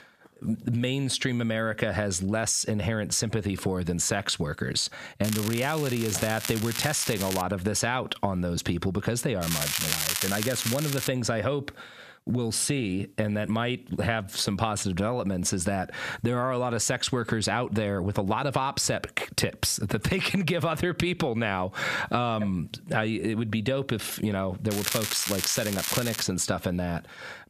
Mainstream America has less inherent sympathy for than sex workers, and the reality is that they were testing a lot of this out on those people because they are marginalized. And I guess one of the things I hope we'll see, and that might have some positive developments, is that there are a lot of sex workers out there with a lot of opsep c- tips that they can give other people. Now, um, I, it would be dope if you know there were folks like setting up clinics and stuff in that.